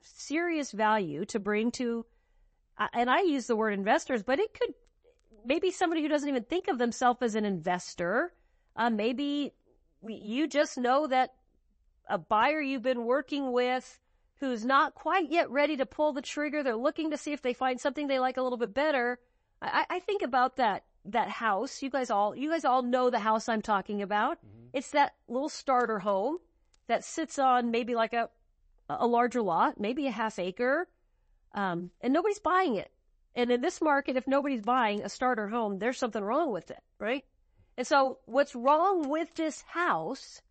serious value to bring to, and i use the word investors, but it could maybe somebody who doesn't even think of themselves as an investor, uh, maybe you just know that a buyer you've been working with who's not quite yet ready to pull the trigger, they're looking to see if they find something they like a little bit better. i, I think about that. That house, you guys all, you guys all know the house I'm talking about. Mm-hmm. It's that little starter home that sits on maybe like a a larger lot, maybe a half acre, um, and nobody's buying it. And in this market, if nobody's buying a starter home, there's something wrong with it, right? And so, what's wrong with this house